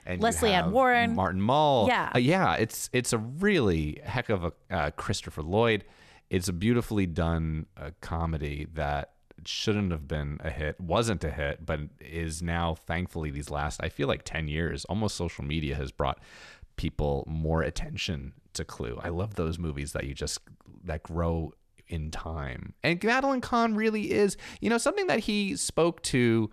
and Leslie you have Ann Warren, Martin Mull. Yeah, uh, yeah. It's it's a really heck of a uh, Christopher Lloyd. It's a beautifully done uh, comedy that. Shouldn't have been a hit, wasn't a hit, but is now thankfully these last, I feel like 10 years, almost social media has brought people more attention to Clue. I love those movies that you just, that grow in time. And Madeline Kahn really is, you know, something that he spoke to